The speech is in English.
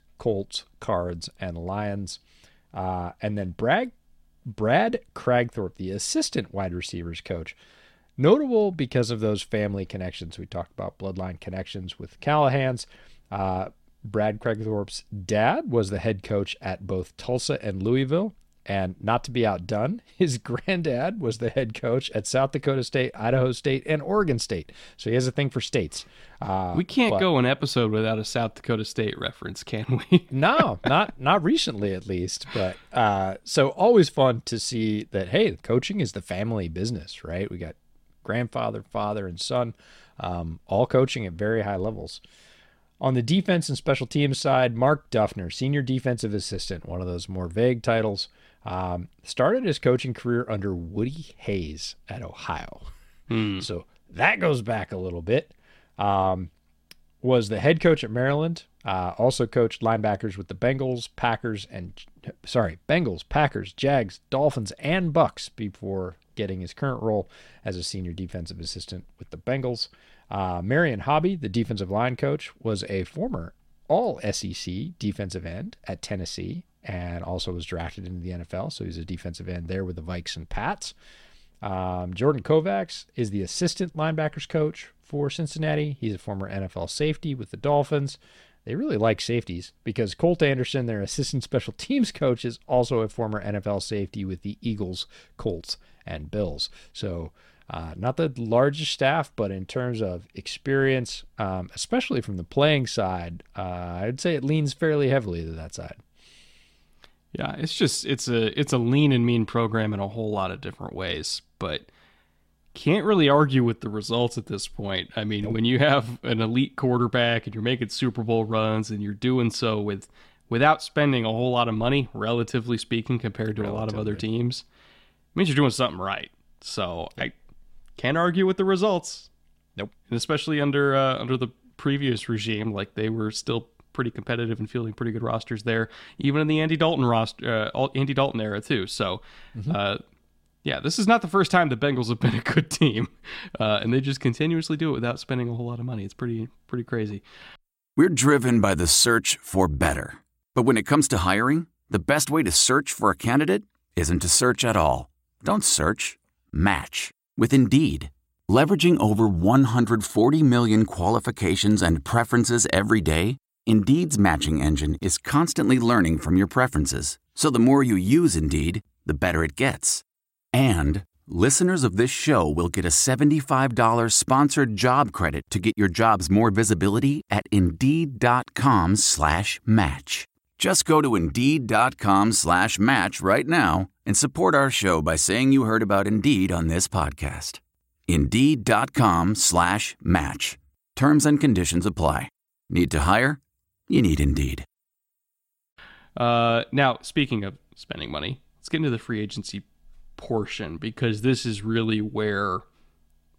colts cards and lions uh, and then brad, brad cragthorpe the assistant wide receivers coach notable because of those family connections we talked about bloodline connections with callahan's uh, brad cragthorpe's dad was the head coach at both tulsa and louisville and not to be outdone his granddad was the head coach at south dakota state idaho state and oregon state so he has a thing for states uh, we can't but, go an episode without a south dakota state reference can we no not not recently at least but uh, so always fun to see that hey coaching is the family business right we got grandfather father and son um, all coaching at very high levels on the defense and special teams side mark duffner senior defensive assistant one of those more vague titles um, started his coaching career under Woody Hayes at Ohio. Hmm. So that goes back a little bit. Um, was the head coach at Maryland. Uh, also coached linebackers with the Bengals, Packers, and sorry, Bengals, Packers, Jags, Dolphins, and Bucks before getting his current role as a senior defensive assistant with the Bengals. Uh, Marion Hobby, the defensive line coach, was a former all SEC defensive end at Tennessee. And also was drafted into the NFL. So he's a defensive end there with the Vikes and Pats. Um, Jordan Kovacs is the assistant linebackers coach for Cincinnati. He's a former NFL safety with the Dolphins. They really like safeties because Colt Anderson, their assistant special teams coach, is also a former NFL safety with the Eagles, Colts, and Bills. So uh, not the largest staff, but in terms of experience, um, especially from the playing side, uh, I'd say it leans fairly heavily to that side. Yeah, it's just it's a it's a lean and mean program in a whole lot of different ways, but can't really argue with the results at this point. I mean, nope. when you have an elite quarterback and you're making Super Bowl runs and you're doing so with without spending a whole lot of money, relatively speaking compared to Relative. a lot of other teams, it means you're doing something right. So yep. I can't argue with the results. Nope, and especially under uh, under the previous regime, like they were still. Pretty competitive and fielding pretty good rosters there, even in the Andy Dalton roster, uh, Andy Dalton era too. So, mm-hmm. uh, yeah, this is not the first time the Bengals have been a good team, uh, and they just continuously do it without spending a whole lot of money. It's pretty pretty crazy. We're driven by the search for better, but when it comes to hiring, the best way to search for a candidate isn't to search at all. Don't search. Match with Indeed, leveraging over 140 million qualifications and preferences every day. Indeed's matching engine is constantly learning from your preferences, so the more you use Indeed, the better it gets. And listeners of this show will get a $75 sponsored job credit to get your job's more visibility at indeed.com/match. Just go to indeed.com/match right now and support our show by saying you heard about Indeed on this podcast. indeed.com/match. Terms and conditions apply. Need to hire? You need indeed. Uh, now, speaking of spending money, let's get into the free agency portion because this is really where